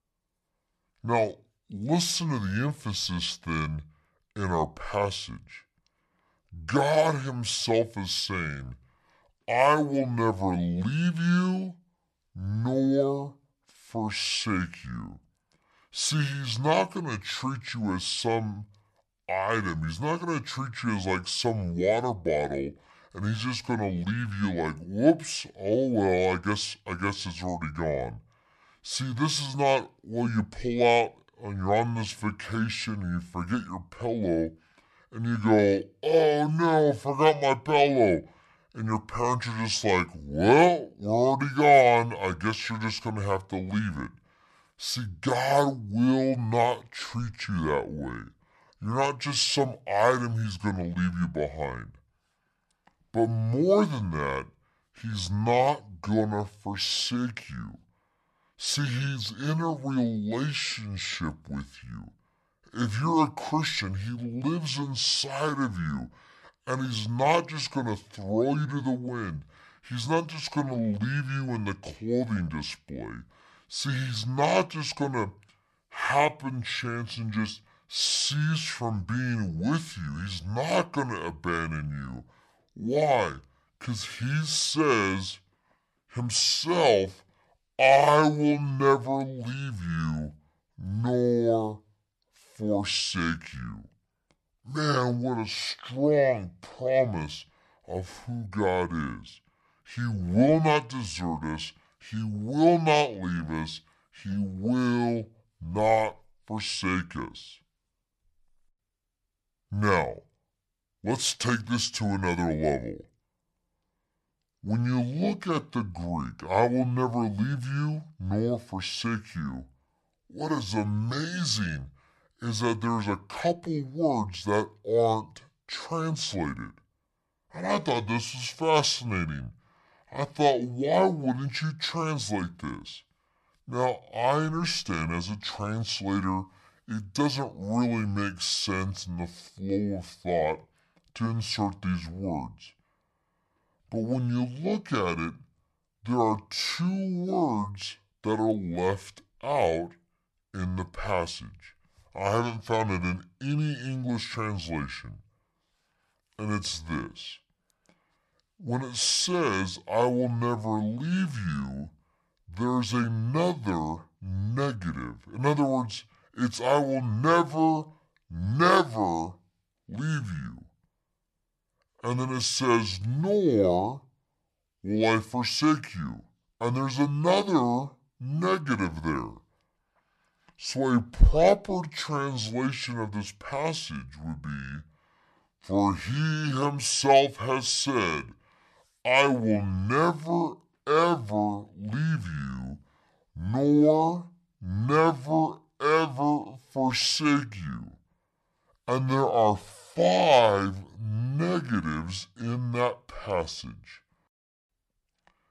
Now, listen to the emphasis then in our passage. God Himself is saying, I will never leave you nor forsake you. See, He's not going to treat you as some item he's not going to treat you as like some water bottle and he's just going to leave you like whoops oh well i guess i guess it's already gone see this is not well you pull out and you're on this vacation and you forget your pillow and you go oh no forgot my pillow and your parents are just like well we're already gone i guess you're just going to have to leave it see god will not treat you that way you're not just some item he's going to leave you behind but more than that he's not going to forsake you see he's in a relationship with you if you're a Christian, he lives inside of you and he's not just gonna throw you to the wind. He's not just gonna leave you in the clothing display. See, he's not just gonna happen, chance, and just cease from being with you. He's not gonna abandon you. Why? Because he says himself, I will never leave you nor forsake you. Man, what a strong promise of who God is. He will not desert us, he will not leave us, he will not forsake us. Now, let's take this to another level. When you look at the Greek, I will never leave you nor forsake you, what is amazing is that there's a couple words that aren't translated. And I thought this was fascinating. I thought, why wouldn't you translate this? Now, I understand as a translator, it doesn't really make sense in the flow of thought to insert these words. But when you look at it, there are two words that are left out in the passage. I haven't found it in any English translation. And it's this. When it says, I will never leave you, there's another negative. In other words, it's, I will never, never leave you. And then it says, nor will I forsake you. And there's another negative there. So a proper translation of this passage would be, For he himself has said, I will never, ever leave you, nor never, ever forsake you. And there are five negatives in that passage.